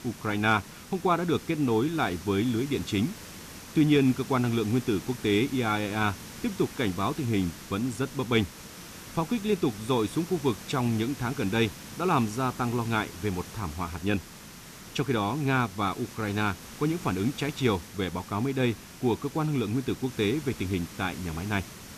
Ukraine hôm qua đã được kết nối lại với lưới điện chính. Tuy nhiên, cơ quan năng lượng nguyên tử quốc tế IAEA tiếp tục cảnh báo tình hình vẫn rất bất bình pháo kích liên tục dội xuống khu vực trong những tháng gần đây đã làm gia tăng lo ngại về một thảm họa hạt nhân. Trong khi đó, Nga và Ukraine có những phản ứng trái chiều về báo cáo mới đây của Cơ quan Năng lượng Nguyên tử Quốc tế về tình hình tại nhà máy này.